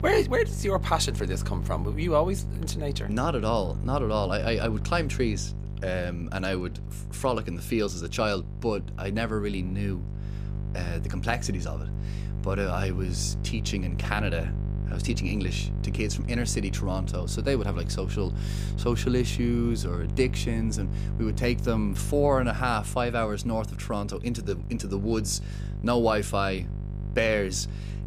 where where does your passion for this come from? Were you always into nature? Not at all, not at all. I, I, I would climb trees, um, and I would f- frolic in the fields as a child. But I never really knew uh, the complexities of it. But uh, I was teaching in Canada. I was teaching English to kids from inner city Toronto. So they would have like social social issues or addictions, and we would take them four and a half five hours north of Toronto into the into the woods, no Wi Fi. Bears